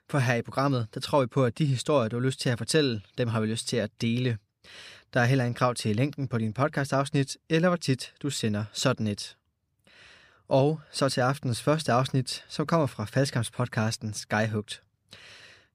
For her i programmet, der tror vi på, at de historier, du har lyst til at fortælle, dem har vi lyst til at dele. Der er heller en krav til længden på din podcast afsnit eller hvor tit du sender sådan et. Og så til aftens første afsnit, som kommer fra Falskamps-podcasten Skyhooked.